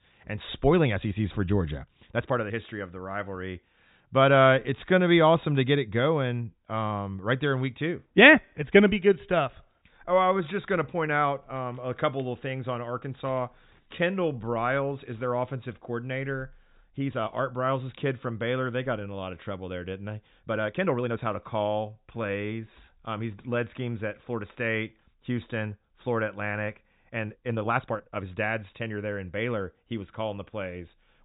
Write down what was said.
and spoiling sec's for georgia that's part of the history of the rivalry but uh, it's going to be awesome to get it going um, right there in week two yeah it's going to be good stuff oh i was just going to point out um, a couple little things on arkansas Kendall Briles is their offensive coordinator. He's uh, Art Bryles' kid from Baylor. They got in a lot of trouble there, didn't they? But uh, Kendall really knows how to call plays. Um, he's led schemes at Florida State, Houston, Florida Atlantic. And in the last part of his dad's tenure there in Baylor, he was calling the plays